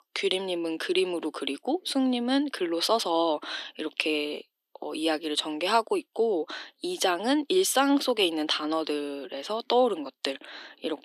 규림님은 그림으로 그리고 숙님은 글로 써서 이렇게 뭐, 이야기를 전개하고 있고, 2장은 일상 속에 있는 단어들에서 떠오른 것들.